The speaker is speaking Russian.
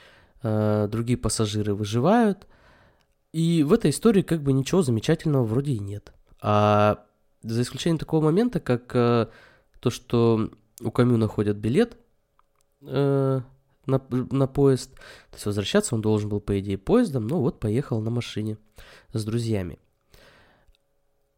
Другие пассажиры выживают. И в этой истории как бы ничего замечательного вроде и нет. А за исключением такого момента, как то, что у камю находят билет на, на поезд, то есть возвращаться он должен был, по идее, поездом, но вот поехал на машине с друзьями.